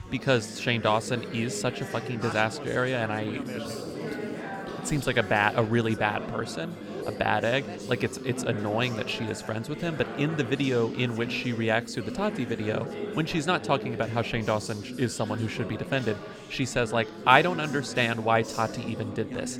because shane dawson is such a fucking disaster area and i t- it seems like a bad, a really bad person, a bad egg. Like it's, it's annoying that she is friends with him. But in the video in which she reacts to the Tati video, when she's not talking about how Shane Dawson is someone who should be defended, she says like, I don't understand why Tati even did this.